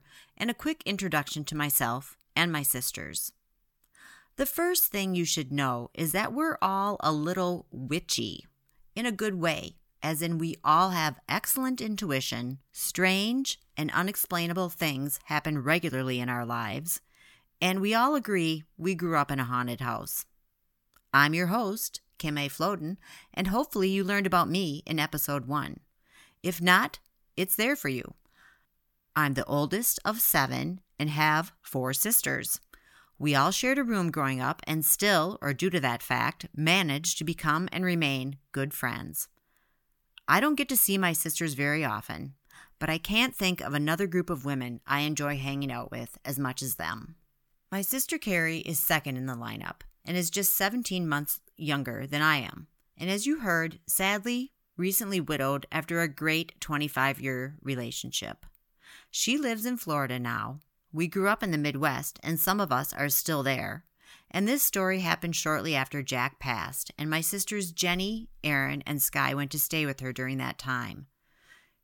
and a quick introduction to myself and my sisters. The first thing you should know is that we're all a little witchy in a good way. As in, we all have excellent intuition, strange and unexplainable things happen regularly in our lives, and we all agree we grew up in a haunted house. I'm your host, Kim A. Floden, and hopefully you learned about me in episode one. If not, it's there for you. I'm the oldest of seven and have four sisters. We all shared a room growing up and still, or due to that fact, managed to become and remain good friends. I don't get to see my sisters very often, but I can't think of another group of women I enjoy hanging out with as much as them. My sister Carrie is second in the lineup and is just 17 months younger than I am. And as you heard, sadly, recently widowed after a great 25 year relationship. She lives in Florida now. We grew up in the Midwest, and some of us are still there. And this story happened shortly after Jack passed, and my sisters Jenny, Erin, and Skye went to stay with her during that time.